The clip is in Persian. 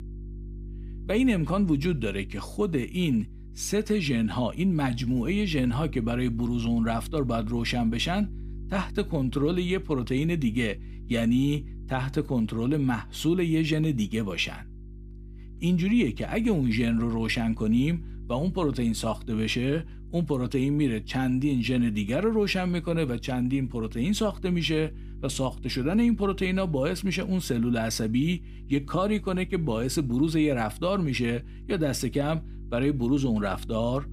و این امکان وجود داره که خود این ست جنها، این مجموعه جنها که برای بروز اون رفتار باید روشن بشن تحت کنترل یک پروتئین دیگه یعنی تحت کنترل محصول یه ژن دیگه باشن. اینجوریه که اگه اون ژن رو روشن کنیم و اون پروتئین ساخته بشه اون پروتئین میره چندین ژن دیگر رو روشن میکنه و چندین پروتئین ساخته میشه و ساخته شدن این پروتئین ها باعث میشه اون سلول عصبی یه کاری کنه که باعث بروز یه رفتار میشه یا دست کم برای بروز اون رفتار